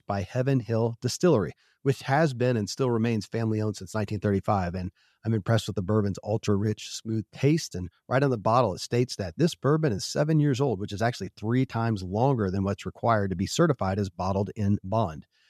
by Heaven Hill Distillery which has been and still remains family-owned since 1935 and I'm impressed with the bourbon's ultra rich, smooth taste. And right on the bottle, it states that this bourbon is seven years old, which is actually three times longer than what's required to be certified as bottled in Bond.